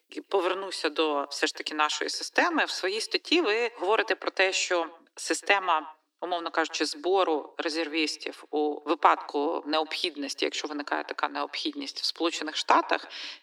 повернуся до все ж таки нашої системи. В своїй статті ви говорите про те, що система. Умовно кажучи, збору резервістів у випадку необхідності, якщо виникає така необхідність в Сполучених Штатах,